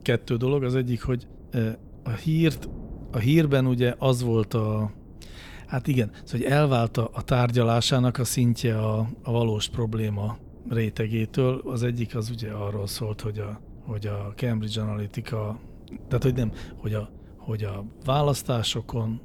kettő dolog, az egyik, hogy a hírt, a hírben ugye az volt a, hát igen, az, hogy elválta a tárgyalásának a szintje a, a valós probléma rétegétől. Az egyik az ugye arról szólt, hogy a, hogy a Cambridge Analytica, tehát hogy nem, hogy a, hogy a választásokon